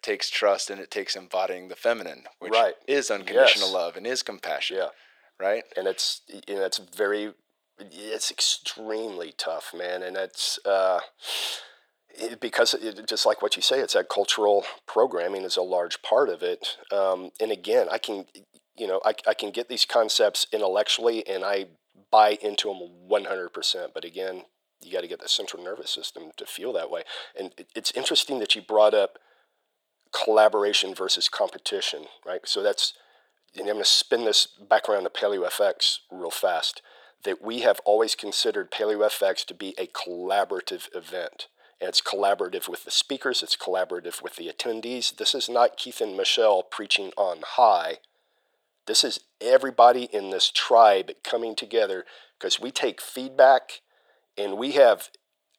takes trust, and it takes embodying the feminine, which right. is unconditional yes. love and is compassion. Yeah. Right. And it's, you know, it's very, it's extremely tough, man. And it's, uh, because it, just like what you say, it's that cultural programming is a large part of it. Um, and again, I can, you know, I, I can get these concepts intellectually, and I buy into them 100%. But again, you got to get the central nervous system to feel that way. And it, it's interesting that you brought up collaboration versus competition, right? So that's, and I'm going to spin this back around to PaleoFX real fast. That we have always considered paleo PaleoFX to be a collaborative event. It's collaborative with the speakers, it's collaborative with the attendees. This is not Keith and Michelle preaching on high. This is everybody in this tribe coming together because we take feedback and we have